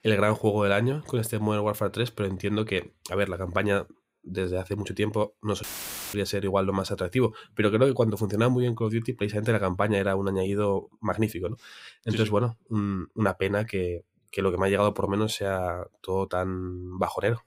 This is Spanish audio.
el gran juego del año con este Modern Warfare 3, pero entiendo que, a ver, la campaña desde hace mucho tiempo no solía ser igual lo más atractivo, pero creo que cuando funcionaba muy bien en Call of Duty, precisamente la campaña era un añadido magnífico, ¿no? Entonces, sí, sí. bueno, un, una pena que, que lo que me ha llegado por lo menos sea todo tan bajonero,